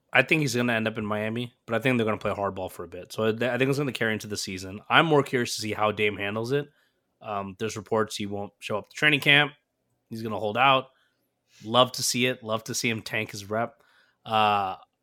I think he's gonna end up in Miami, but I think they're gonna play hardball for a bit. So I, I think it's gonna carry into the season. I'm more curious to see how Dame handles it. Um there's reports he won't show up to training camp. He's gonna hold out. Love to see it, love to see him tank his rep. Uh